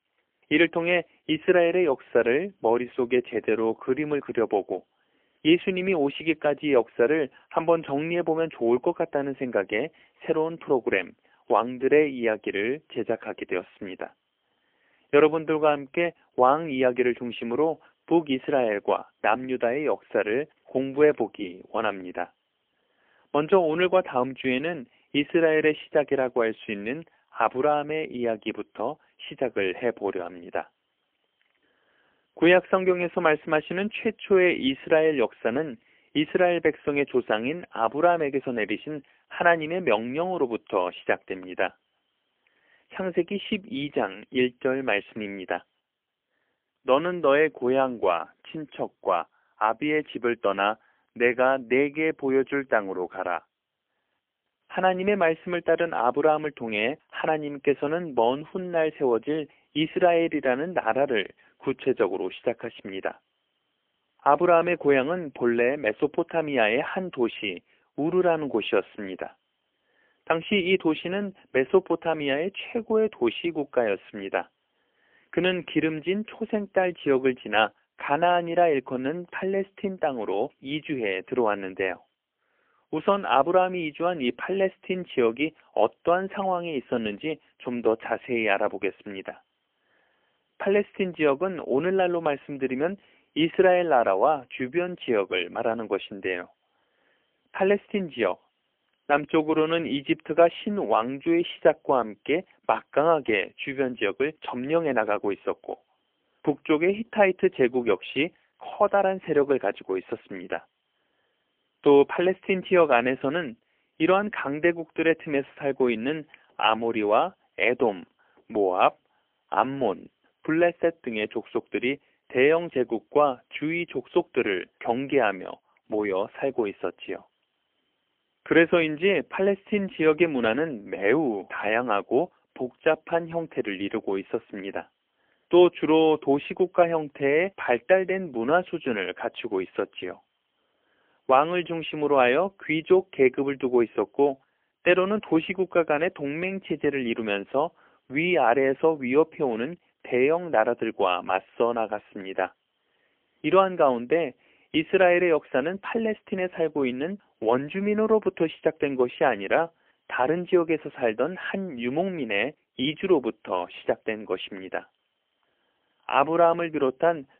이를 통해 이스라엘의 역사를 머릿속에 제대로 그림을 그려 보고 예수님이 오시기까지 역사를 한번 정리해 보면 좋을 것 같다는 생각에 새로운 프로그램 왕들의 이야기를 제작하게 되었습니다. 여러분들과 함께 왕 이야기를 중심으로 북이스라엘과 남유다의 역사를 공부해 보기 원합니다. 먼저 오늘과 다음 주에는 이스라엘의 시작이라고 할수 있는 아브라함의 이야기부터 시작을 해보려 합니다. 구약성경에서 말씀하시는 최초의 이스라엘 역사는 이스라엘 백성의 조상인 아브라함에게서 내리신 하나님의 명령으로부터 시작됩니다. 창세기 12장 1절 말씀입니다. 너는 너의 고향과 친척과 아비의 집을 떠나 내가 내게 보여줄 땅으로 가라. 하나님의 말씀을 따른 아브라함을 통해 하나님께서는 먼 훗날 세워질 이스라엘이라는 나라를 구체적으로 시작하십니다. 아브라함의 고향은 본래 메소포타미아의 한 도시 우르라는 곳이었습니다. 당시 이 도시는 메소포타미아의 최고의 도시 국가였습니다. 그는 기름진 초생딸 지역을 지나 가나안이라 일컫는 팔레스틴 땅으로 이주해 들어왔는데요. 우선 아브라함이 이주한 이 팔레스틴 지역이 어떠한 상황에 있었는지 좀더 자세히 알아보겠습니다. 팔레스틴 지역은 오늘날로 말씀드리면 이스라엘 나라와 주변 지역을 말하는 것인데요. 팔레스틴 지역 남쪽으로는 이집트가 신왕조의 시작과 함께 막강하게 주변 지역을 점령해 나가고 있었고 북쪽의 히타이트 제국 역시 커다란 세력을 가지고 있었습니다. 또, 팔레스틴 지역 안에서는 이러한 강대국들의 틈에서 살고 있는 아모리와 에돔, 모압 암몬, 블레셋 등의 족속들이 대형 제국과 주위 족속들을 경계하며 모여 살고 있었지요. 그래서인지 팔레스틴 지역의 문화는 매우 다양하고 복잡한 형태를 이루고 있었습니다. 또 주로 도시국가 형태의 발달된 문화 수준을 갖추고 있었지요. 왕을 중심으로 하여 귀족 계급을 두고 있었고, 때로는 도시국가 간의 동맹체제를 이루면서 위아래에서 위협해오는 대형 나라들과 맞서 나갔습니다. 이러한 가운데 이스라엘의 역사는 팔레스틴에 살고 있는 원주민으로부터 시작된 것이 아니라 다른 지역에서 살던 한 유목민의 이주로부터 시작된 것입니다. 아브라함을 비롯한